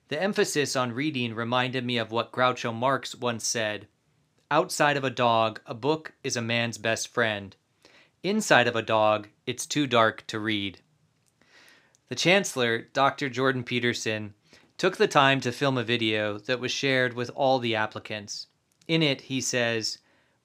The emphasis on reading reminded me of what Groucho Marx once said Outside of a dog, a book is a man's best friend. Inside of a dog, it's too dark to read. The Chancellor, Dr. Jordan Peterson, took the time to film a video that was shared with all the applicants. In it, he says,